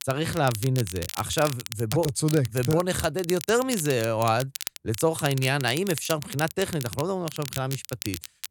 צריך להבין את זה. עכשיו, ובוא... אתה צודק. ובואו נחדד יותר מזה, אוהד, לצורך העניין, האם אפשר מבחינה טכנית, אנחנו לא מדברים עכשיו מבחינה משפטית,